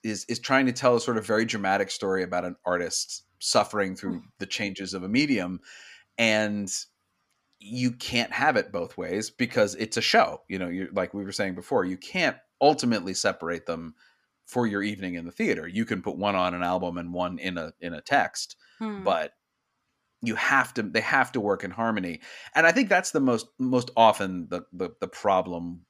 is is trying to tell a sort of very dramatic story about an artists suffering through mm-hmm. the changes of a medium and you can't have it both ways because it's a show you know you're like we were saying before you can't ultimately separate them for your evening in the theater you can put one on an album and one in a in a text mm-hmm. but you have to they have to work in harmony and I think that's the most most often the the, the problem